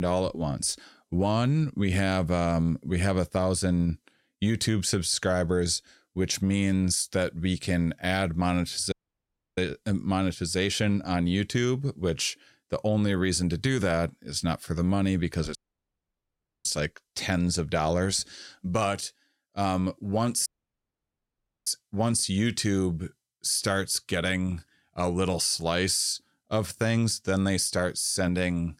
all at once one we have um we have a thousand youtube subscribers which means that we can add monetization monetization on youtube which the only reason to do that is not for the money because it's like tens of dollars but um, once once YouTube starts getting a little slice of things then they start sending